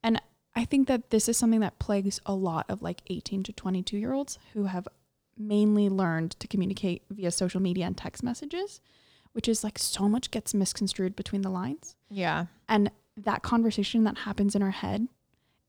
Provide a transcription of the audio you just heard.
And I think that this is something that plagues a lot of like eighteen to twenty-two year olds who have mainly learned to communicate via social media and text messages, which is like so much gets misconstrued between the lines. Yeah. And that conversation that happens in our head